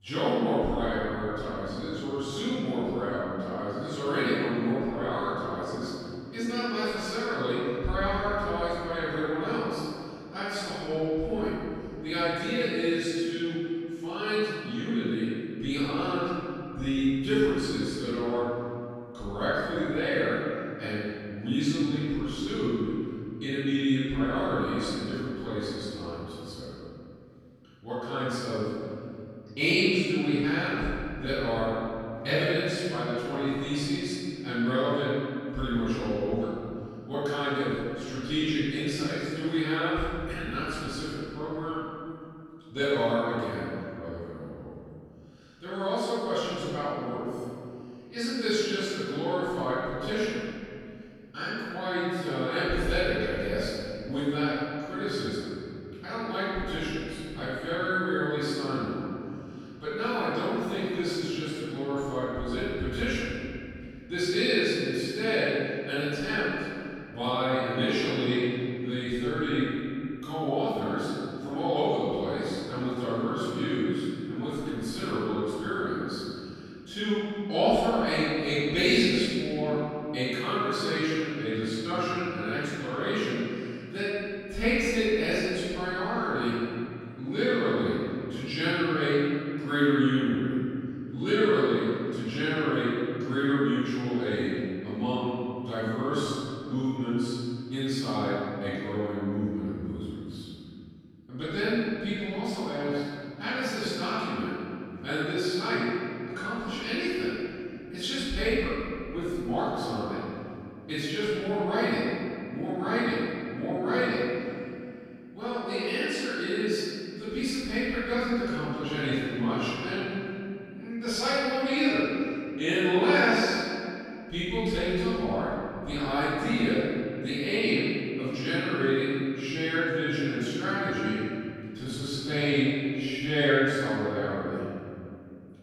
Joe more prioritizes or Sue more prioritizes or anyone more prioritizes is not necessarily prioritized by everyone else. That's the whole point. The idea is to find unity beyond the differences that are correctly there and reasonably pursued in immediate priorities in different places, times, etc. What kinds of aims do we have that are evidenced by the 20 theses and relevant pretty much all over? What kind of strategic insights do we have, not specific program? That are again relevant all over. There were also questions about worth. Isn't this just a glorified petition? I'm quite uh, empathetic, I guess, with that criticism. I don't like petitions, I very rarely sign one. But no, I don't think this is just a glorified pe- petition. This is instead an attempt by initially the 30 co authors. From all over the place and with diverse views and with considerable experience to offer a, a basis for a conversation, a discussion, an exploration that takes it as its priority literally to generate greater unity, literally to generate greater mutual aid among diverse movements inside a growing movement of movements. But then people also asked, how does this document and this site accomplish anything? It's just paper with marks on it. It's just more writing, more writing, more writing. Well, the answer is the piece of paper doesn't accomplish anything much, and the site won't either, unless people take to heart the idea, the aim, of generating shared vision and strategy to sustain shared solidarity,